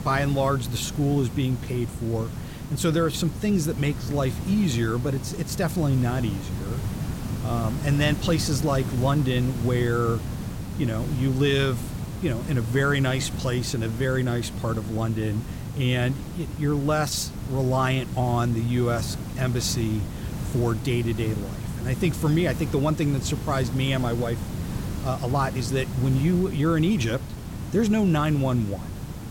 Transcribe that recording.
By and large, the school is being paid for, and so there are some things that makes life easier, but it's it's definitely not easier. Um, and then places like London, where, you know, you live you know in a very nice place in a very nice part of London and you're less reliant on the US embassy for day-to-day life and I think for me I think the one thing that surprised me and my wife uh, a lot is that when you you're in Egypt there's no 911